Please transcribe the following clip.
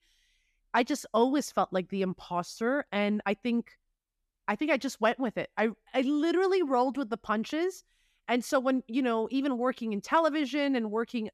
I just always felt like the imposter, and I think I think I just went with it. I I literally rolled with the punches, and so when you know, even working in television and working